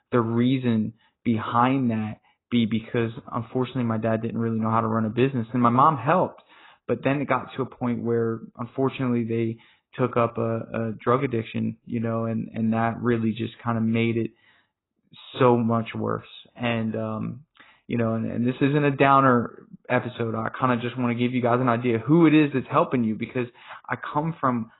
the reason behind that. Be because unfortunately my dad didn't really know how to run a business and my mom helped but then it got to a point where unfortunately they took up a, a drug addiction you know and and that really just kind of made it so much worse and um, you know and, and this isn't a downer episode i kind of just want to give you guys an idea who it is that's helping you because i come from